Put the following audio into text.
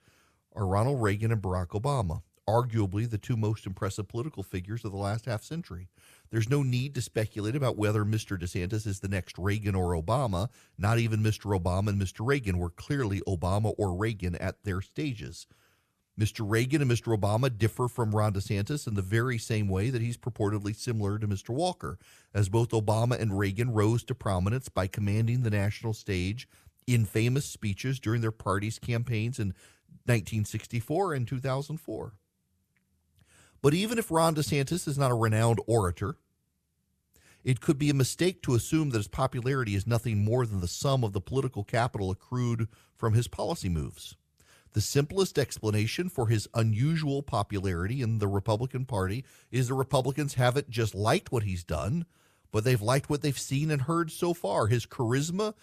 are Ronald Reagan and Barack Obama, arguably the two most impressive political figures of the last half century. There's no need to speculate about whether Mr. DeSantis is the next Reagan or Obama. Not even Mr. Obama and Mr. Reagan were clearly Obama or Reagan at their stages. Mr. Reagan and Mr. Obama differ from Ron DeSantis in the very same way that he's purportedly similar to Mr. Walker, as both Obama and Reagan rose to prominence by commanding the national stage in famous speeches during their party's campaigns in 1964 and 2004. But even if Ron DeSantis is not a renowned orator, it could be a mistake to assume that his popularity is nothing more than the sum of the political capital accrued from his policy moves. The simplest explanation for his unusual popularity in the Republican Party is the Republicans haven't just liked what he's done, but they've liked what they've seen and heard so far. His charisma